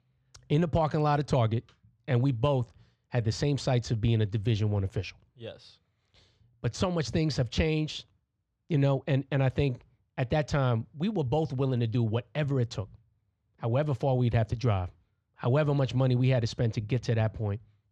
in the parking lot of target and we both had the same sights of being a division one official yes but so much things have changed you know and, and i think at that time we were both willing to do whatever it took however far we'd have to drive however much money we had to spend to get to that point